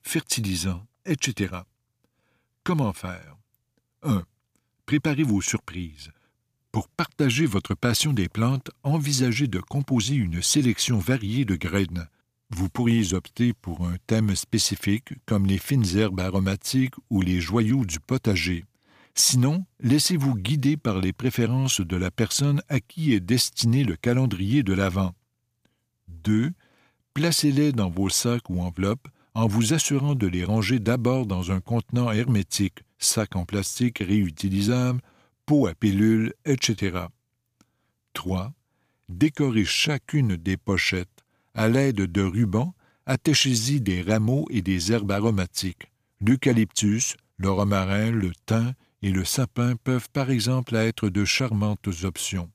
fertilisants, etc. Comment faire 1. Préparez vos surprises. Pour partager votre passion des plantes, envisagez de composer une sélection variée de graines. Vous pourriez opter pour un thème spécifique, comme les fines herbes aromatiques ou les joyaux du potager. Sinon, laissez-vous guider par les préférences de la personne à qui est destiné le calendrier de l'Avent. 2. Placez-les dans vos sacs ou enveloppes, en vous assurant de les ranger d'abord dans un contenant hermétique, sac en plastique réutilisable, peau à pilules, etc. 3. Décorez chacune des pochettes. À l'aide de rubans, attachez-y des rameaux et des herbes aromatiques. L'eucalyptus, le romarin, le thym et le sapin peuvent par exemple être de charmantes options.